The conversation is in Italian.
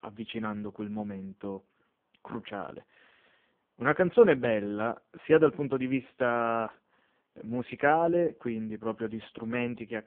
avvicinando quel momento cruciale, una canzone bella sia dal punto di vista musicale, quindi proprio di strumenti che